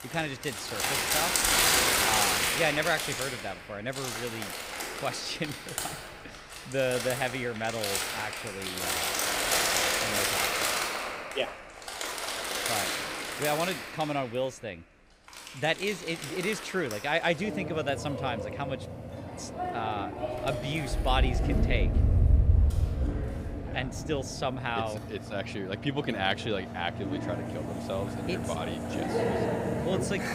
we kind of just did surface stuff. Um, yeah. I never actually heard of that before. I never really questioned why the, the heavier metals actually uh, were more toxic. Yeah. But, Wait, I want to comment on Will's thing. That is it, it is true. Like I, I do think about that sometimes, like how much uh, abuse bodies can take. Yeah. And still somehow it's, it's actually like people can actually like actively try to kill themselves and it's... your body just is like nope. Well, it's like